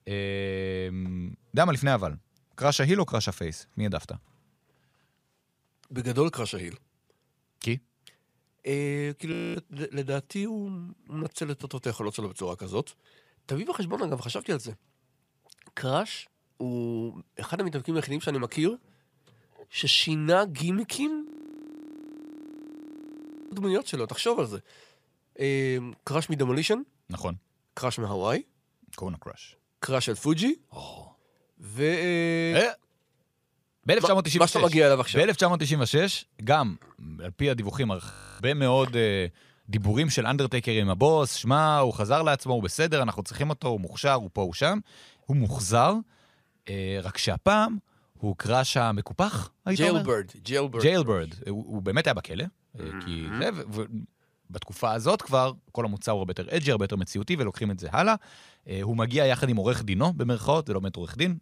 אתה יודע מה, לפני אבל, קראש ההיל או קראש הפייס? מי העדפת? בגדול קראש ההיל. כי? כי לדעתי הוא מנצל את אותות היכולות שלו בצורה כזאת. תביא בחשבון, אגב, חשבתי על זה. קראש הוא אחד המתאבקים היחידים שאני מכיר, ששינה גימיקים, הדמויות שלו, תחשוב על זה. קראש מדמולישן. נכון. קראש מהוואי. קורונה קראש. קראש על פוג'י. ו... ב-1996, גם על פי הדיווחים, אחרי הרבה מאוד uh, דיבורים של אנדרטקר עם הבוס, שמע, הוא חזר לעצמו, הוא בסדר, אנחנו צריכים אותו, הוא מוכשר, הוא פה, הוא שם, הוא מוחזר, uh, רק שהפעם הוא קראש המקופח, היית Jailbird, אומר? גייל בירד, גייל הוא באמת היה בכלא, mm-hmm. כי זה, ו- בתקופה הזאת כבר כל המוצר הוא הרבה יותר אגי, הרבה יותר מציאותי, ולוקחים את זה הלאה. Uh, הוא מגיע יחד עם עורך דינו, במרכאות, זה לא מת עורך דין,